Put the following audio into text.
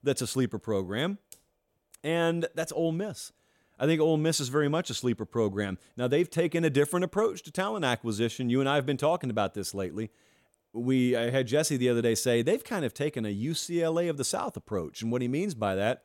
that's a sleeper program. And that's Ole Miss. I think Ole Miss is very much a sleeper program. Now they've taken a different approach to talent acquisition. You and I have been talking about this lately. We I had Jesse the other day say they've kind of taken a UCLA of the South approach. And what he means by that,